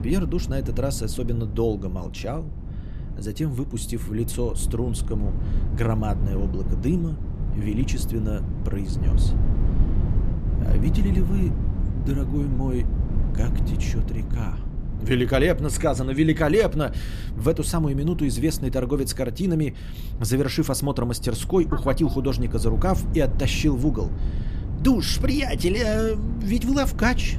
Пьер Душ на этот раз особенно долго молчал, а затем, выпустив в лицо Струнскому громадное облако дыма, величественно произнес. «А «Видели ли вы, дорогой мой, как течет река?» «Великолепно сказано, великолепно!» В эту самую минуту известный торговец с картинами, завершив осмотр мастерской, ухватил художника за рукав и оттащил в угол. «Душ, приятель, а ведь вы лавкач,